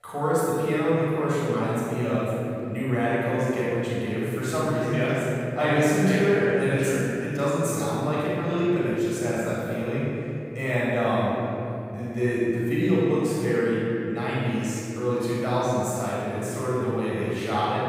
chorus the piano in the chorus reminds me of new radicals get what you give for some reason yep. cuz I, I listen to I it, it and it's sure. it doesn't sound like it really but it just has that feeling and um the the video looks very 90s early 2000s type and it's sort of the way they shot it